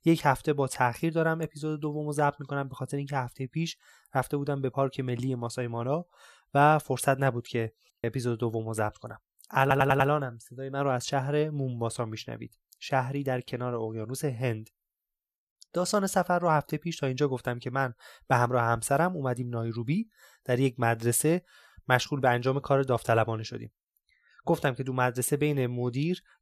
یک هفته با تاخیر دارم اپیزود دوم رو ضبط میکنم به خاطر اینکه هفته پیش رفته بودم به پارک ملی ماسای مارا و فرصت نبود که اپیزود دوم رو ضبط کنم الان هم صدای من رو از شهر مومباسا میشنوید شهری در کنار اقیانوس هند داستان سفر رو هفته پیش تا اینجا گفتم که من به همراه همسرم اومدیم نایروبی در یک مدرسه مشغول به انجام کار داوطلبانه شدیم گفتم که دو مدرسه بین مدیر